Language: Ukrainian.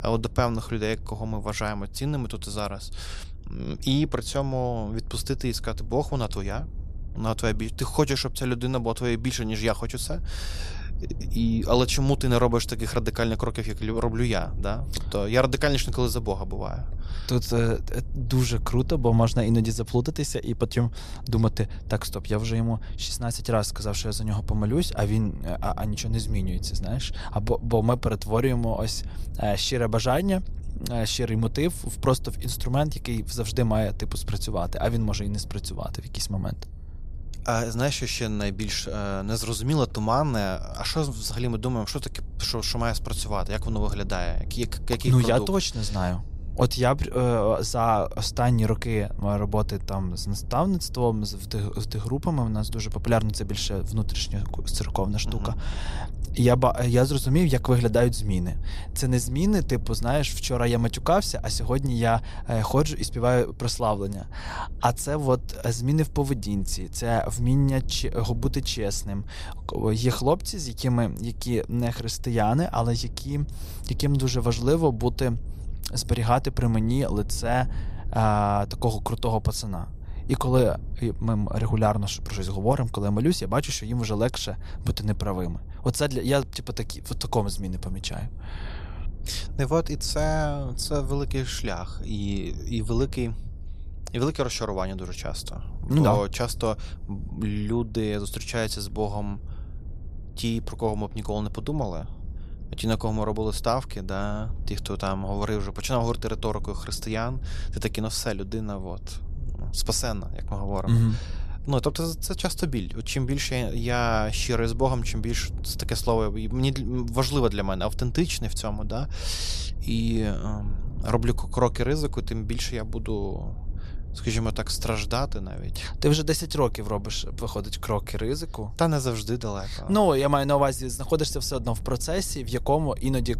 а от до певних людей, кого ми вважаємо цінними тут і зараз. І при цьому відпустити і сказати, Бог, вона твоя, вона твоя більша. Ти хочеш, щоб ця людина була твоєю більше, ніж я хочу це. І, але чому ти не робиш таких радикальних кроків, як роблю я? Да? Тобто я радикальніше, коли за Бога буваю. Тут е, дуже круто, бо можна іноді заплутатися і потім думати: так стоп, я вже йому 16 разів сказав, що я за нього помилюсь, а він а, а нічого не змінюється, знаєш? Або бо ми перетворюємо ось е, щире бажання, е, щирий мотив просто в інструмент, який завжди має типу спрацювати, а він може і не спрацювати в якийсь момент. А Знаєш, що ще найбільш незрозуміло, туманне? А що взагалі ми думаємо? Що таке що, що має спрацювати? Як воно виглядає? Кі к якій ну продукт? я точно знаю? От я бр е, за останні роки мої роботи там з наставництвом, з вди, з, вдигзди групами. у нас дуже популярно. Це більше внутрішня церковна штука. Угу. Я я зрозумів, як виглядають зміни. Це не зміни, типу, знаєш, вчора я матюкався, а сьогодні я ходжу і співаю прославлення. А це, от зміни в поведінці, це вміння, бути чесним. Є хлопці, з якими які не християни, але які, яким дуже важливо бути зберігати при мені лице а, такого крутого пацана. І коли ми регулярно що про щось говоримо, коли я молюсь, я бачу, що їм вже легше бути неправими. Оце для я в типу, такому зміни помічаю. Не, вот, і це, це великий шлях, і, і, великий, і велике розчарування дуже часто. Бо mm, да. часто люди зустрічаються з Богом ті, про кого ми б ніколи не подумали, а ті, на кого ми робили ставки, да, ті, хто там говорив вже починав говорити риторикою християн, це такі, ну все, людина вот, спасенна, як ми говоримо. Mm-hmm. Ну, тобто це, це часто біль. Чим більше я, я щирий з Богом, чим більше це таке слово мені, важливо для мене, автентичне в цьому, да. І е, роблю кроки ризику, тим більше я буду. Скажімо так, страждати навіть. Ти вже 10 років робиш, виходить кроки ризику. Та не завжди далеко. Ну, я маю на увазі знаходишся все одно в процесі, в якому іноді